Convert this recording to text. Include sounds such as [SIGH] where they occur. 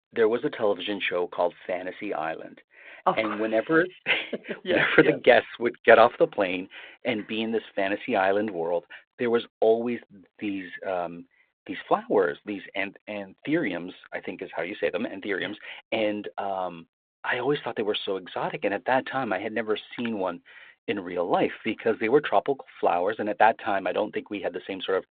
there was a television show called Fantasy Island, oh, and whenever, [LAUGHS] yes, [LAUGHS] whenever yes. the guests would get off the plane and be in this fantasy island world, there was always these. um These flowers, these anthuriums, I think is how you say them, anthuriums. And um, I always thought they were so exotic. And at that time, I had never seen one in real life because they were tropical flowers. And at that time, I don't think we had the same sort of